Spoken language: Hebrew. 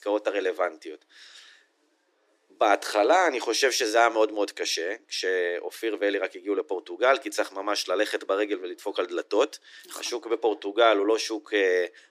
הרלוונטיות? בהתחלה, אני חושב שזה היה מאוד מאוד קשה, כשאופיר ואלי רק הגיעו לפורטוגל, כי צריך ממש ללכת ברגל ולדפוק על דלתות. נכון. השוק בפורטוגל הוא לא שוק